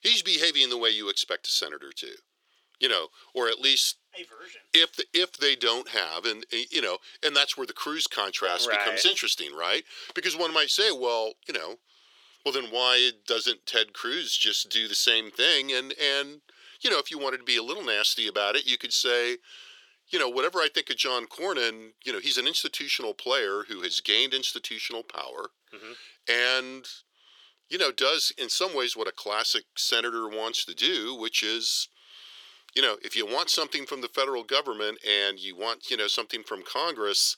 he's behaving the way you expect a senator to, you know, or at least version. If the, if they don't have and you know, and that's where the Cruz contrast right. becomes interesting, right? Because one might say, well, you know, well then why doesn't Ted Cruz just do the same thing and and you know, if you wanted to be a little nasty about it, you could say, you know, whatever I think of John Cornyn, you know, he's an institutional player who has gained institutional power mm-hmm. and you know, does in some ways what a classic senator wants to do, which is you know, if you want something from the federal government and you want, you know, something from Congress,